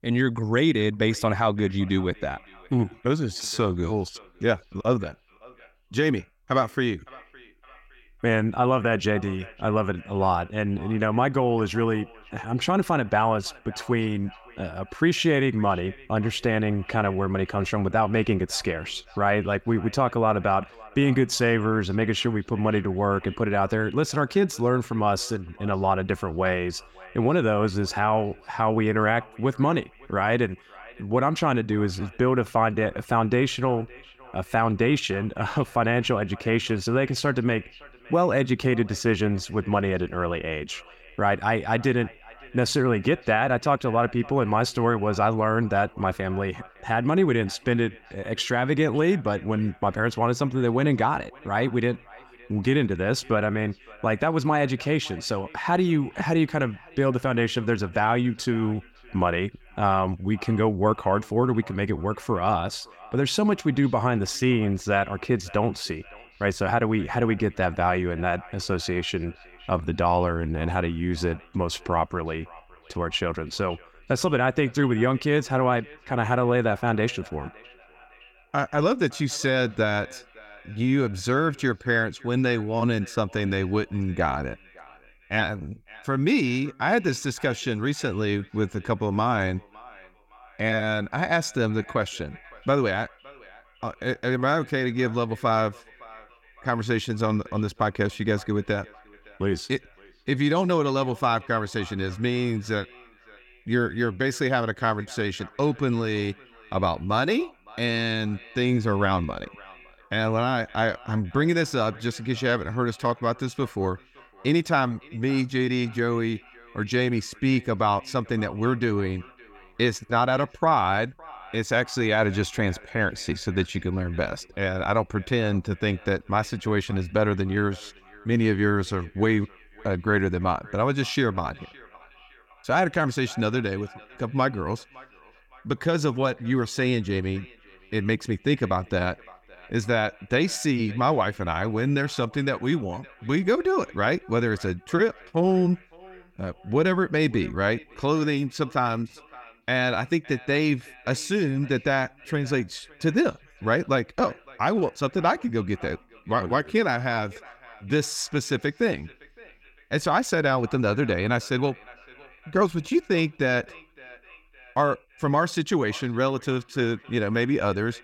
and you're graded based on how good you do with that. Ooh, those are so good. Yeah. Love that. Jamie, how about for you? Man, I love that, JD. I love it a lot. And, and you know, my goal is really, I'm trying to find a balance between. Uh, appreciating money understanding kind of where money comes from without making it scarce right like we we talk a lot about being good savers and making sure we put money to work and put it out there listen our kids learn from us in, in a lot of different ways and one of those is how how we interact with money right and what i'm trying to do is, is build a, fonda- a foundational a foundation of financial education so they can start to make well educated decisions with money at an early age right i i didn't Necessarily get that. I talked to a lot of people, and my story was I learned that my family had money. We didn't spend it extravagantly, but when my parents wanted something, they went and got it. Right? We didn't get into this, but I mean, like that was my education. So how do you how do you kind of build the foundation of there's a value to money? Um, we can go work hard for it, or we can make it work for us. But there's so much we do behind the scenes that our kids don't see, right? So how do we how do we get that value and that association? Of the dollar and, and how to use it most properly to our children. So that's something I think through with young kids. How do I kind of how to lay that foundation for them? I, I love that you said that you observed your parents when they wanted something they wouldn't got it. And for me, I had this discussion recently with a couple of mine, and I asked them the question. By the way, I, I am I okay to give level five conversations on on this podcast? You guys good with that? Please. It, if you don't know what a level five conversation is, means that you're you're basically having a conversation openly about money and things around money. And when I I I'm bringing this up just in case you haven't heard us talk about this before, anytime me, JD, Joey, or Jamie speak about something that we're doing, it's not out of pride. It's actually out of just transparency, so that you can learn best. And I don't pretend to think that my situation is better than yours. Many of yours are way uh, greater than mine, but I would just share mine here. So, I had a conversation the other day with a couple of my girls because of what you were saying, Jamie. It makes me think about that is that they see my wife and I when there's something that we want, we go do it, right? Whether it's a trip, home, uh, whatever it may be, right? Clothing sometimes. And I think that they've assumed that that translates to them, right? Like, oh, I want something I can go get that. Why, why can't I have? this specific thing and so i sat down with them the other day and i said well girls would you think that our from our situation relative to you know maybe others